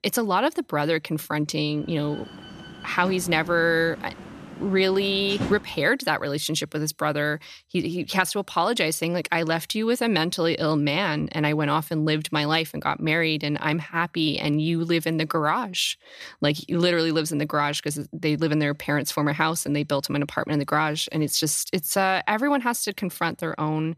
it's a lot of the brother confronting, you know, how he's never really repaired that relationship with his brother. He he has to apologize, saying, like, I left you with a mentally ill man and I went off and lived my life and got married, and I'm happy, and you live in the garage. Like he literally lives in the garage because they live in their parents' former house and they built him an apartment in the garage. And it's just it's uh everyone has to confront their own.